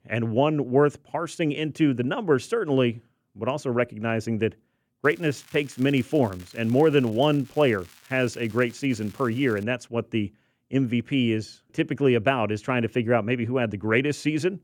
and one worth parsing into the numbers, certainly, but also recognizing that greatness takes many forms and more than one player has a great season per year. And that's what the MVP is typically about is trying to figure out maybe who had the greatest season.